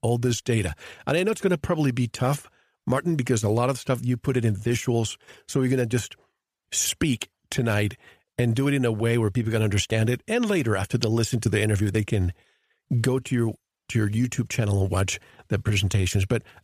all this data. And I know it's gonna probably be tough, Martin, because a lot of the stuff you put it in visuals. So we're gonna just speak tonight and do it in a way where people can understand it. And later, after they listen to the interview, they can go to your, to your YouTube channel and watch the presentations. But